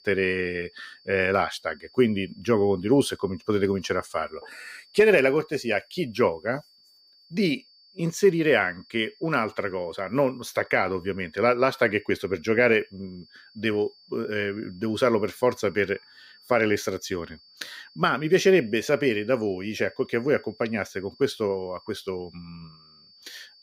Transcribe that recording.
eh, l'hashtag, quindi Gioco con Dirus e com- potete cominciare a farlo. Chiederei la cortesia a chi gioca di inserire anche un'altra cosa, non staccato ovviamente, l'hashtag è questo, per giocare devo, eh, devo usarlo per forza per fare l'estrazione, ma mi piacerebbe sapere da voi, cioè che voi accompagnaste con questo, a, questo,